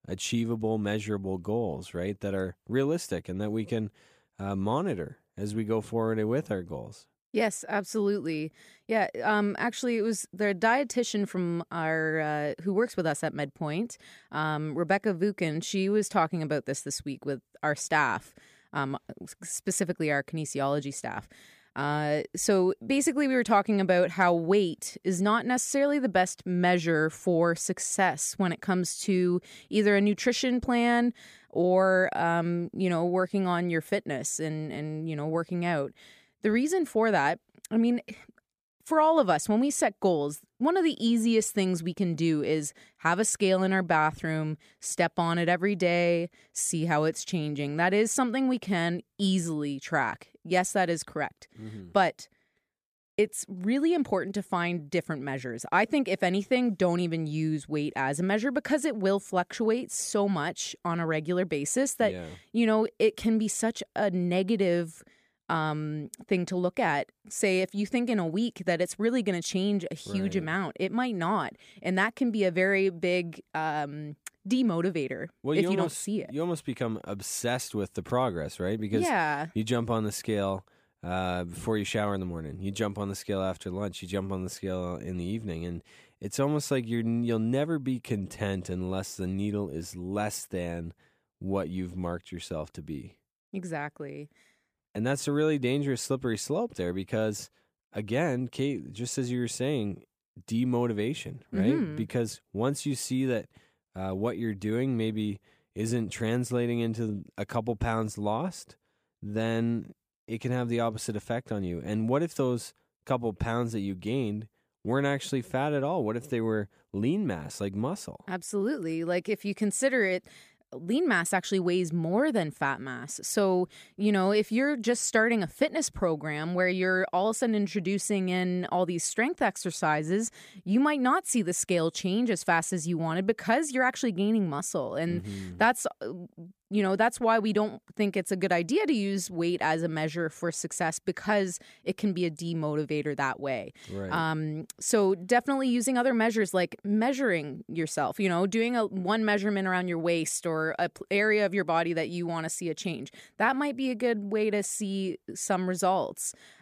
achievable measurable goals right that are realistic and that we can uh, monitor as we go forward with our goals yes absolutely yeah um, actually it was the dietitian from our uh, who works with us at medpoint um, rebecca Vukin, she was talking about this this week with our staff um, specifically our kinesiology staff uh, so basically, we were talking about how weight is not necessarily the best measure for success when it comes to either a nutrition plan or, um, you know, working on your fitness and, and, you know, working out. The reason for that, I mean, for all of us, when we set goals, one of the easiest things we can do is have a scale in our bathroom, step on it every day, see how it's changing. That is something we can easily track yes that is correct mm-hmm. but it's really important to find different measures i think if anything don't even use weight as a measure because it will fluctuate so much on a regular basis that yeah. you know it can be such a negative um, thing to look at say if you think in a week that it's really going to change a huge right. amount it might not and that can be a very big um, Demotivator. Well, if you, you almost, don't see it, you almost become obsessed with the progress, right? Because yeah. you jump on the scale uh, before you shower in the morning, you jump on the scale after lunch, you jump on the scale in the evening. And it's almost like you're, you'll never be content unless the needle is less than what you've marked yourself to be. Exactly. And that's a really dangerous slippery slope there because, again, Kate, just as you were saying, demotivation, right? Mm-hmm. Because once you see that. Uh, what you're doing maybe isn't translating into a couple pounds lost, then it can have the opposite effect on you. And what if those couple pounds that you gained weren't actually fat at all? What if they were lean mass, like muscle? Absolutely. Like if you consider it, Lean mass actually weighs more than fat mass. So, you know, if you're just starting a fitness program where you're all of a sudden introducing in all these strength exercises, you might not see the scale change as fast as you wanted because you're actually gaining muscle. And mm-hmm. that's you know that's why we don't think it's a good idea to use weight as a measure for success because it can be a demotivator that way right. um, so definitely using other measures like measuring yourself you know doing a one measurement around your waist or a pl- area of your body that you want to see a change that might be a good way to see some results